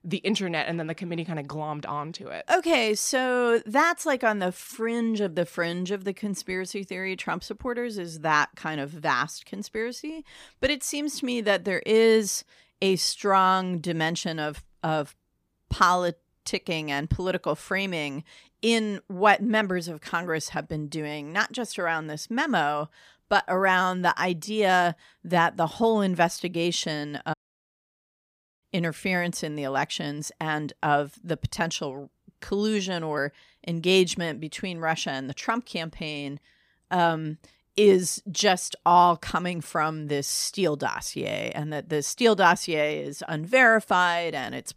the internet and then the committee kind of glommed onto it okay so that's like on the fringe of the fringe of the conspiracy theory trump supporters is that kind of vast conspiracy but it seems to me that there is a strong dimension of of politics ticking and political framing in what members of congress have been doing not just around this memo but around the idea that the whole investigation of interference in the elections and of the potential collusion or engagement between russia and the trump campaign um, is just all coming from this steel dossier and that the steel dossier is unverified and it's